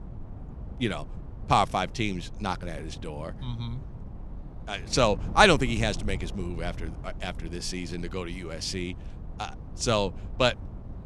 you know, power five teams knocking at his door. Mm-hmm. Uh, so, I don't think he has to make his move after uh, after this season to go to USC. Uh, so, but,